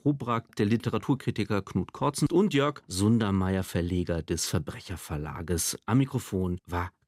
der Literaturkritiker Knut Korzen und Jörg Sundermeier, Verleger des Verbrecherverlages. Am Mikrofon war